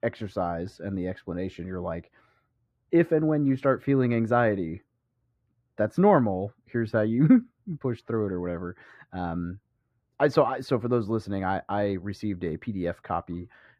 exercise and the explanation. You're like, if and when you start feeling anxiety, that's normal. Here's how you push through it or whatever. Um, I so I so for those listening, I I received a PDF copy